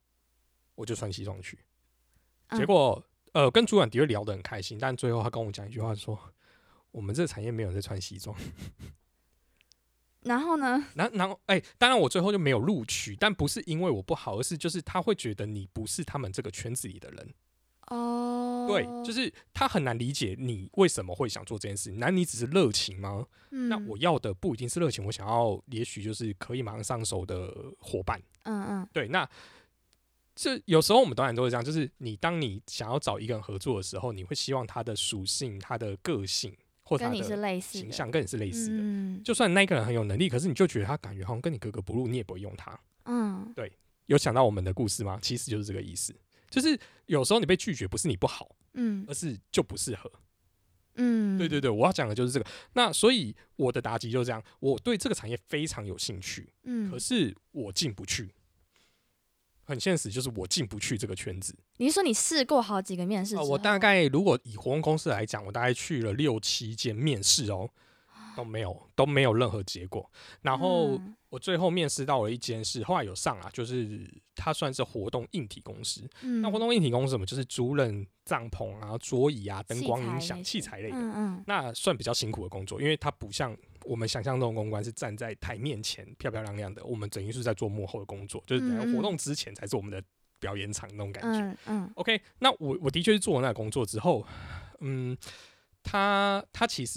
，我就穿西装去。结果，嗯、呃，跟主管的确聊得很开心，但最后他跟我讲一句话说：“我们这个产业没有人在穿西装。”然后呢？然後然后，哎、欸，当然我最后就没有录取，但不是因为我不好，而是就是他会觉得你不是他们这个圈子里的人。哦、oh,，对，就是他很难理解你为什么会想做这件事。那你只是热情吗、嗯？那我要的不一定是热情，我想要也许就是可以马上上手的伙伴。嗯嗯，对。那这有时候我们导演都会这样，就是你当你想要找一个人合作的时候，你会希望他的属性、他的个性或者你是形象跟你是类似的。似的嗯、就算那个人很有能力，可是你就觉得他感觉好像跟你格格不入，你也不会用他。嗯，对。有想到我们的故事吗？其实就是这个意思。就是有时候你被拒绝不是你不好，嗯，而是就不适合，嗯，对对对，我要讲的就是这个。那所以我的答题就是这样，我对这个产业非常有兴趣，嗯，可是我进不去，很现实，就是我进不去这个圈子。你是说你试过好几个面试、呃？我大概如果以活动公司来讲，我大概去了六七间面试哦。都没有都没有任何结果。然后、嗯、我最后面试到了一一间是来有上啊，就是它算是活动硬体公司、嗯。那活动硬体公司什么？就是主任、帐篷啊、桌椅啊、灯光音响器,器材类的嗯嗯。那算比较辛苦的工作，因为它不像我们想象中的公关是站在台面前漂漂亮亮的，我们等于是在做幕后的工作，就是等活动之前才是我们的表演场那种感觉。嗯嗯 OK，那我我的确是做了那個工作之后，嗯。他他其